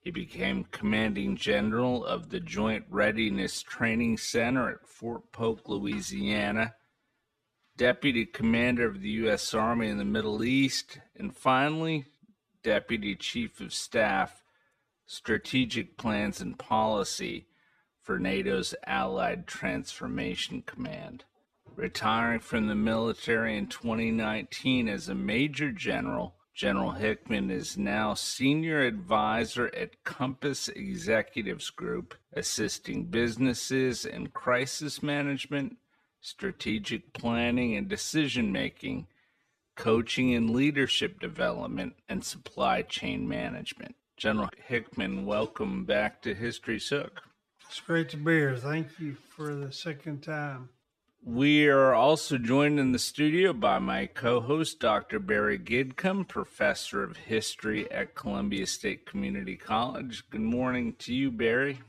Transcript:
He became commanding general of the Joint Readiness Training Center at Fort Polk, Louisiana, deputy commander of the U.S. Army in the Middle East, and finally, deputy chief of staff, strategic plans and policy for NATO's Allied Transformation Command. Retiring from the military in 2019 as a major general, General Hickman is now senior advisor at Compass Executives Group, assisting businesses in crisis management, strategic planning, and decision making coaching and leadership development and supply chain management general hickman welcome back to history sook it's great to be here thank you for the second time we are also joined in the studio by my co-host dr barry gidcombe professor of history at columbia state community college good morning to you barry